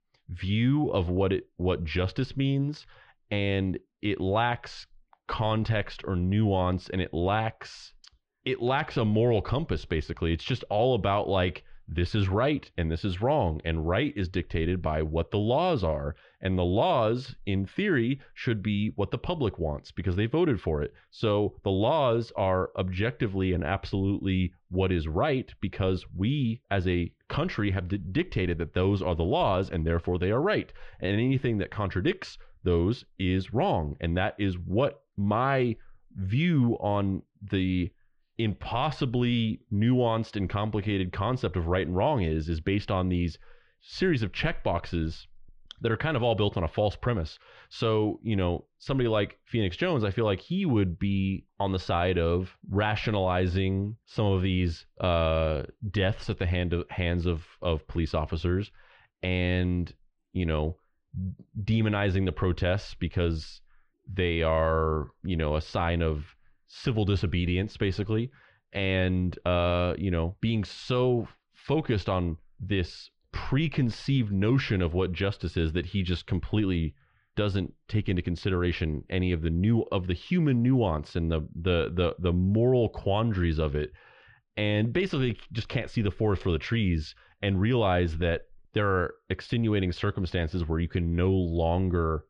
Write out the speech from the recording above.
view of what it what justice means, and it lacks context or nuance and it lacks it lacks a moral compass basically it's just all about like this is right and this is wrong and right is dictated by what the laws are and the laws in theory should be what the public wants because they voted for it so the laws are objectively and absolutely what is right because we as a country have di- dictated that those are the laws and therefore they are right and anything that contradicts those is wrong and that is what my view on the impossibly nuanced and complicated concept of right and wrong is, is based on these series of checkboxes that are kind of all built on a false premise. So, you know, somebody like Phoenix Jones, I feel like he would be on the side of rationalizing some of these uh, deaths at the hand of, hands of of police officers and, you know, demonizing the protests because. They are, you know, a sign of civil disobedience, basically. And uh, you know, being so focused on this preconceived notion of what justice is that he just completely doesn't take into consideration any of the new of the human nuance and the the the the moral quandaries of it. And basically just can't see the forest for the trees and realize that there are extenuating circumstances where you can no longer